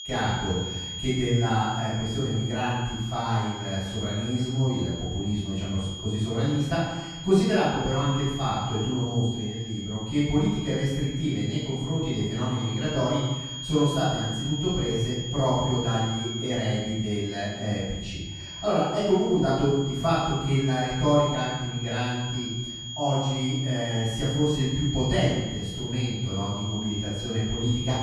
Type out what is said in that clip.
che della eh, questione migranti fa il sovranismo, il populismo diciamo così sovranista. Considerato però anche il fatto, e tu lo mostri nel libro, che politiche restrittive nei confronti dei fenomeni migratori sono state anzitutto prese proprio dagli eredi del eh, PC. Allora, è comunque. Un dato di fatto che la retorica antimigranti oggi eh, sia forse il più potente strumento no, di mobilitazione politica